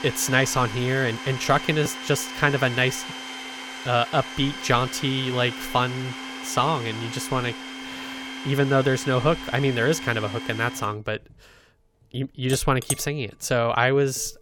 it's nice on here, and and is just kind of a nice, uh, upbeat, jaunty, like fun song, and you just want to. Even though there's no hook, I mean, there is kind of a hook in that song, but. You, you just want to keep singing it. So I was